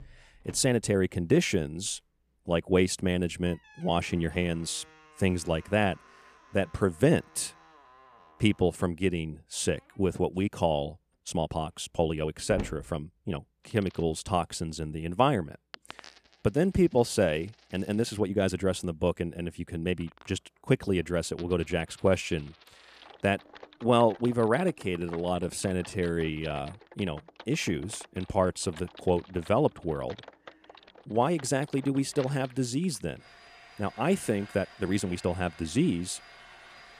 it's sanitary conditions like waste management washing your hands things like that that prevent people from getting sick with what we call smallpox polio etc from you know chemicals toxins in the environment but then people say and, and this is what you guys address in the book. And, and if you can maybe just quickly address it, we'll go to Jack's question that, well, we've eradicated a lot of sanitary, uh, you know, issues in parts of the, quote, developed world. Why exactly do we still have disease then? Now, I think that the reason we still have disease